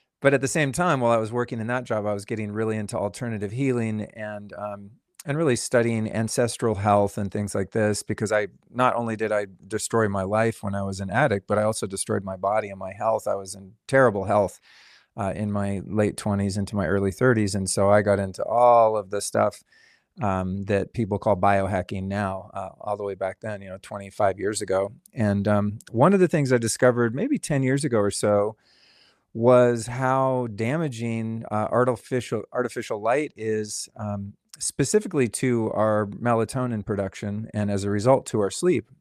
but at the same time, while I was working in that job, I was getting really into alternative healing and um, and really studying ancestral health and things like this because I not only did I destroy my life when I was an addict, but I also destroyed my body and my health. I was in terrible health. Uh, in my late twenties into my early thirties, and so I got into all of the stuff um, that people call biohacking now. Uh, all the way back then, you know, twenty-five years ago, and um, one of the things I discovered maybe ten years ago or so was how damaging uh, artificial artificial light is um, specifically to our melatonin production, and as a result, to our sleep.